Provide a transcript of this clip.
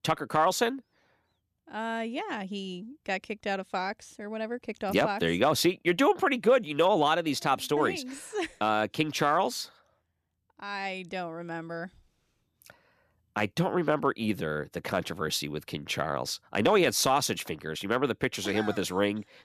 Tucker Carlson. Uh, yeah he got kicked out of fox or whatever kicked off yeah there you go see you're doing pretty good you know a lot of these top stories Thanks. Uh, king charles i don't remember i don't remember either the controversy with king charles i know he had sausage fingers you remember the pictures of him with his ring